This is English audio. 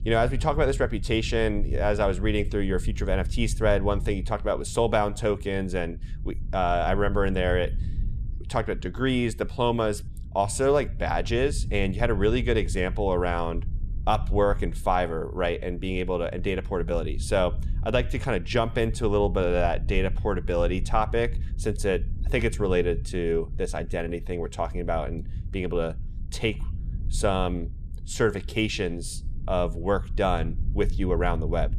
you know as we talk about this reputation as i was reading through your future of nfts thread one thing you talked about was soulbound tokens and we uh, i remember in there it we talked about degrees diplomas also like badges and you had a really good example around upwork and fiverr right and being able to and data portability so i'd like to kind of jump into a little bit of that data portability topic since it i think it's related to this identity thing we're talking about and being able to take some certifications of work done with you around the web,